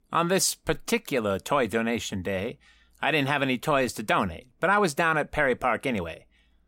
On this particular Toy Donation Day, I didn't have any toys to donate, but I was down at Perry Park anyway.